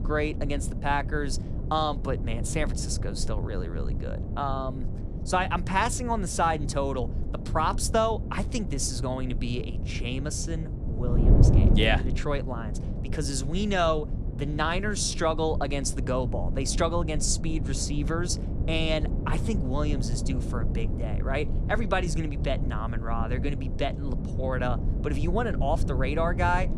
great against the Packers, um, but man, San Francisco is still really, really good. Um, so I, I'm passing on the side in total. The props, though, I think this is going to be a Jamison Williams game yeah. for the Detroit Lions because, as we know, the Niners struggle against the go ball. They struggle against speed receivers, and I think Williams is due for a big day. Right? Everybody's going to be betting raw They're going to be betting Laporta. But if you want an off the radar guy,